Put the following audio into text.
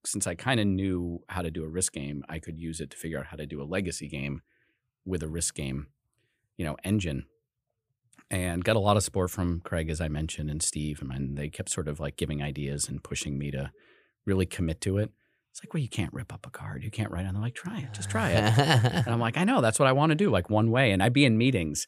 since i kind of knew how to do a risk game i could use it to figure out how to do a legacy game with a risk game you know engine and got a lot of support from Craig, as I mentioned, and Steve, and they kept sort of like giving ideas and pushing me to really commit to it. It's like, well, you can't rip up a card, you can't write on them. Like, try it, just try it. and I'm like, I know, that's what I want to do, like one way. And I'd be in meetings,